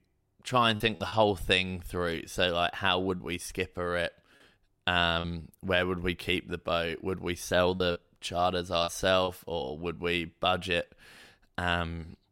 try and think the whole thing through. so like, how would we skipper it? Um, where would we keep the boat? would we sell the charters ourselves? or would we budget um,